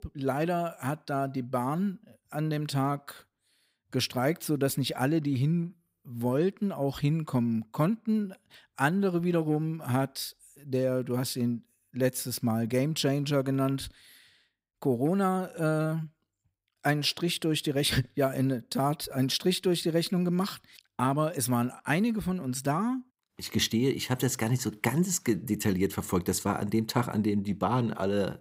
Leider hat da die Bahn an dem Tag gestreikt, so dass nicht alle, die hin wollten, auch hinkommen konnten. Andere wiederum hat der, du hast ihn letztes Mal Game Changer genannt, Corona äh, einen Strich durch die Rechnung, ja in der Tat einen Strich durch die Rechnung gemacht. Aber es waren einige von uns da. Ich gestehe, ich habe das gar nicht so ganz detailliert verfolgt. Das war an dem Tag, an dem die Bahn alle